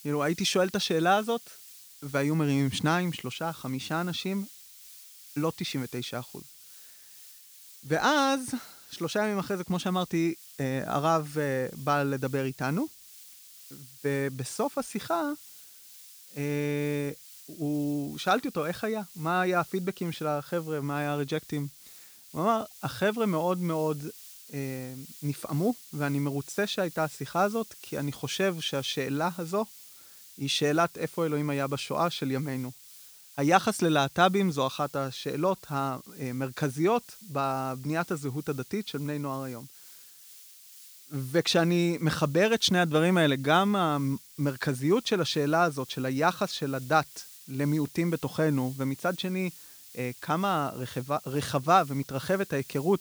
הייתי שואל את השאלה הזאת, והיו מרימים שניים, שלושה, חמישה אנשים, לא תשעים ותשע אחוז. ואז, שלושה ימים אחרי זה, כמו שאמרתי, אה, הרב אה, בא לדבר איתנו, ובסוף השיחה, אה, הוא... שאלתי אותו איך היה, מה היה הפידבקים של החבר'ה, מה היה הרג'קטים. הוא אמר, החבר'ה מאוד מאוד אה, נפעמו, ואני מרוצה שהייתה השיחה הזאת, כי אני חושב שהשאלה הזו... היא שאלת איפה אלוהים היה בשואה של ימינו. היחס ללהט"בים זו אחת השאלות המרכזיות בבניית הזהות הדתית של בני נוער היום. וכשאני מחבר את שני הדברים האלה, גם המרכזיות של השאלה הזאת, של היחס של הדת למיעוטים בתוכנו, ומצד שני, כמה רחבה, רחבה ומתרחבת